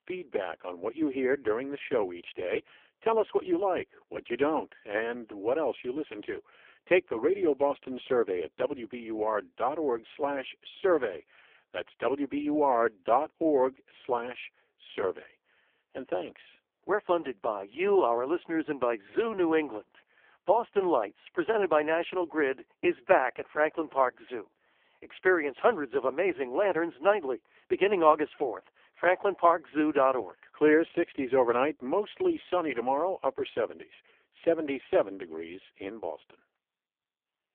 feedback on what you hear during the show each day. Tell us what you like, what you don't, and what else you listen to. Take the Radio Boston Survey at wbur.org/slash survey. That's wbur.org slash survey. And thanks. We're funded by you, our listeners, and by Zoo New England. Boston Lights, presented by National Grid, is back at Franklin Park Zoo. Experience hundreds of amazing lanterns nightly, beginning August 4th, franklinparkzoo.org. Clear 60s overnight, mostly sunny tomorrow, upper 70s. 77 degrees in Boston.